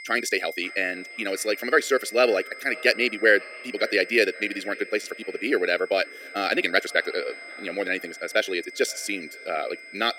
trying to stay healthy and you know it's like from a very surface level like i kind of get maybe where people got the idea that maybe these weren't good places for people to be or whatever but uh, I think in retrospect, uh, you know, more than anything, especially, it, it just seemed uh, like not